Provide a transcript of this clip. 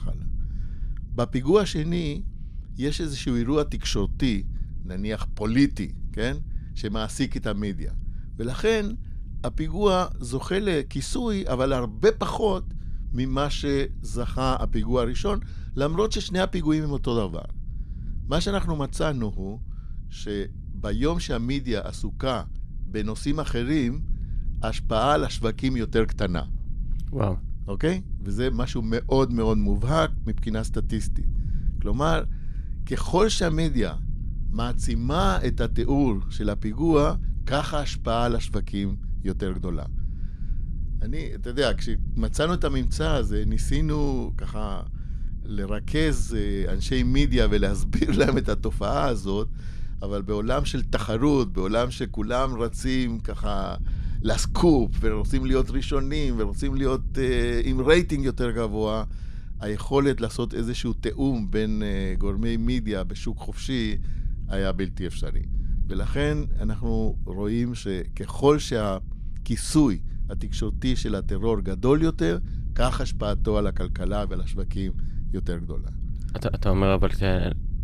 הלאה. בפיגוע השני יש איזשהו אירוע תקשורתי, נניח פוליטי, כן? שמעסיק את המדיה. ולכן הפיגוע זוכה לכיסוי, אבל הרבה פחות ממה שזכה הפיגוע הראשון, למרות ששני הפיגועים הם אותו דבר. מה שאנחנו מצאנו הוא שביום שהמדיה עסוקה בנושאים אחרים, ההשפעה על השווקים יותר קטנה. וואו. Wow. אוקיי? Okay? וזה משהו מאוד מאוד מובהק מבחינה סטטיסטית. כלומר, ככל שהמדיה מעצימה את התיאור של הפיגוע, ככה ההשפעה על השווקים יותר גדולה. אני, אתה יודע, כשמצאנו את הממצא הזה, ניסינו ככה... לרכז אנשי מידיה ולהסביר להם את התופעה הזאת, אבל בעולם של תחרות, בעולם שכולם רצים ככה לסקופ ורוצים להיות ראשונים ורוצים להיות uh, עם רייטינג יותר גבוה, היכולת לעשות איזשהו תיאום בין uh, גורמי מידיה בשוק חופשי היה בלתי אפשרי. ולכן אנחנו רואים שככל שהכיסוי התקשורתי של הטרור גדול יותר, כך השפעתו על הכלכלה ועל השווקים. יותר גדולה. אתה, אתה אומר אבל